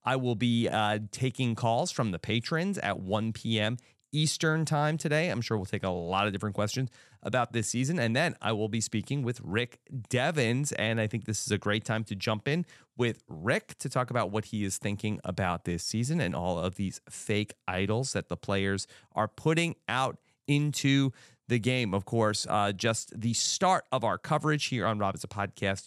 I will be uh, taking calls from the patrons at 1 p.m. Eastern time today. I'm sure we'll take a lot of different questions about this season. And then I will be speaking with Rick Devins. And I think this is a great time to jump in with Rick to talk about what he is thinking about this season and all of these fake idols that the players are putting out into. The game, of course, uh, just the start of our coverage here on Rob is a podcast.